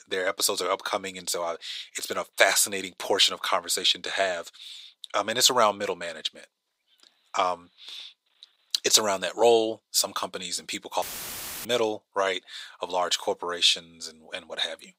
their episodes are upcoming. And so I, it's been a fascinating portion of conversation to have. I um, and it's around middle management. Um, it's around that role. Some companies and people call middle right of large corporations and, and what have you.